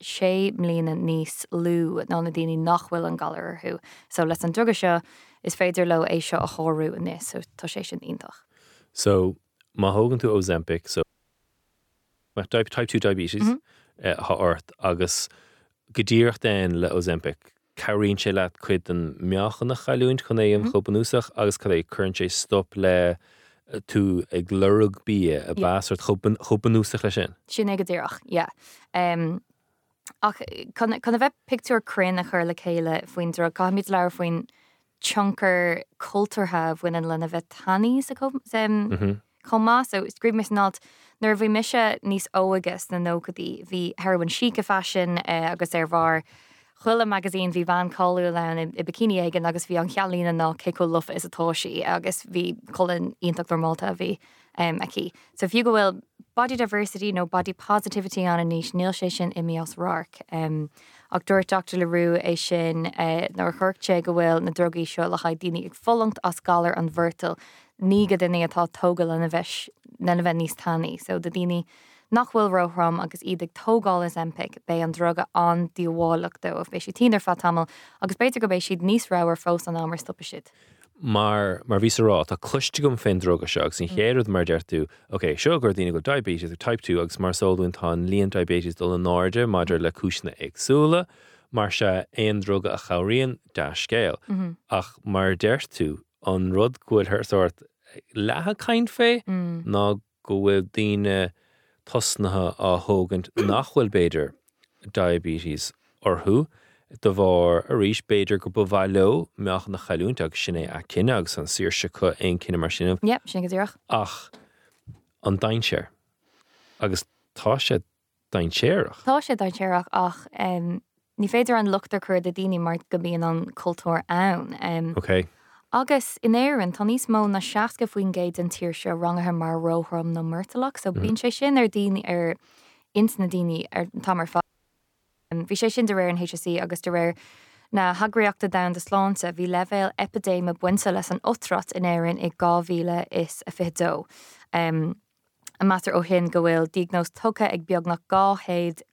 Shay Milina niece Lou non Dine and Galler who so less than and is she is feiderlo Asia achoru and this, so tasheshin inthal. So Mahogan to Ozempic so type two diabetes. Ha earth August. Gedier het dan leuzempik. Krijg je laat kreden, maak je een haluind, kan je hem goed benutten. Als je kreeg stop, le to a yeah. choban, luerug yeah. um, bij a bastard of de benutten. Ja, ook kan ik kan ik wel pictuur kreeg naar haar lekela. Fijn droog. chunker kouter hebben wanneer lannetani zich Books, prose, magazine, bag, job, yourself, so it's great, miss not. Now we miss nice, elegant, and no, could be the heroin chic fashion. agoservar, guess magazine. We ban call you bikini again. I guess we on chaline and not keep a love is a touchy. I guess we call an intake Malta. We, okay. So if you go well, body diversity, no body positivity on a niche. Neil Sheehan in me as you know, Dr. larue, is in. Now Kirk Chegwell, the drugie Sheila Hydeini, full on to ask and Verteal nige gád an eitthorth tógail ena tani So da dini bothram, the dini nach will rohrom agus mm. idig tógail is empig be drúga on the wall be she thiner fat hamal agus beidig be she dnis rauer fórsa Mar marvisa vísar a choschtig an fín drúga shag sin héir Ok sugar the diabetes or type two agus mar sóld went on lean diabetes dul noraide madra exula marsha egzula mar she achaurian dash gael mm-hmm. ach mar dertú. On Rudgwil her sort lah kind fee, mm. no go Dine Tosna a nach Nachwil Bader diabetes or who? Dvar a rich Bader go by low, na shine a kinogs and seer ain't Yep, Ach, on dein chair. August Tasha dein chair. Tasha ach, um, and the Dini Mart go on Kultur an. Dí, an um, okay. August in Aaron, Tonis Mo of Wingade and Tirsha, Rangahamar no Mertalock, so mm-hmm. Binchechin er din er insnadini er Tomar fad, Visheshin um, derer and HSE, August derer, na Hagriokta down the da slant at Vilevel, Epidema, Buensales and Utrot in Aaron, e vila is a fido. Um, a Amater Ohin Gawil, diagnosed toca e ga head,